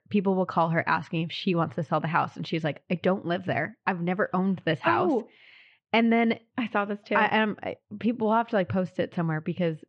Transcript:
people will call her asking if she wants to sell the house, and she's like, "I don't live there. I've never owned this house." Oh, and then I saw this too. And um, people will have to like post it somewhere because